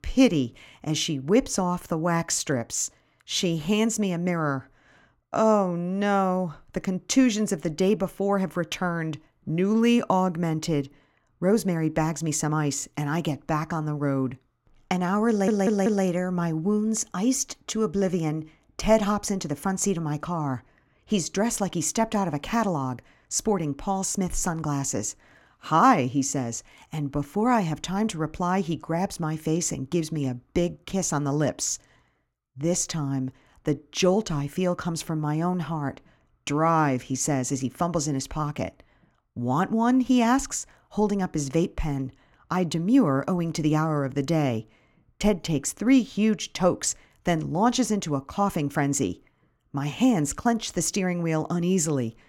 pity as she whips off the wax strips. She hands me a mirror. Oh, no. The contusions of the day before have returned, newly augmented. Rosemary bags me some ice, and I get back on the road. An hour later, my wounds iced to oblivion, Ted hops into the front seat of my car he's dressed like he stepped out of a catalog sporting paul smith sunglasses hi he says and before i have time to reply he grabs my face and gives me a big kiss on the lips this time the jolt i feel comes from my own heart drive he says as he fumbles in his pocket want one he asks holding up his vape pen i demur owing to the hour of the day ted takes three huge tokes then launches into a coughing frenzy my hands clench the steering wheel uneasily,